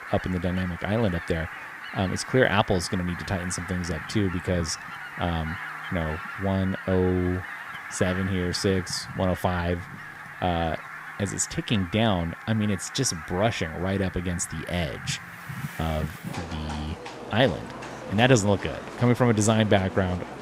up in the dynamic island up there, um, it's clear Apple's gonna need to tighten some things up too because, um, you know, 107 here, 6, 105, uh, as it's ticking down, I mean, it's just brushing right up against the edge of the island. And that doesn't look good. Coming from a design background,